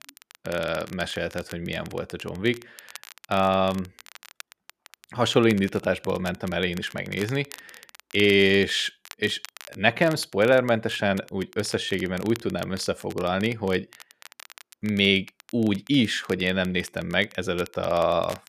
mesélted, hogy milyen volt a John Wick. Hasonló indítatásból mentem el én is megnézni, és, és nekem spoilermentesen úgy összességében úgy tudnám összefoglalni, hogy még úgy is, hogy én nem néztem meg ezelőtt a,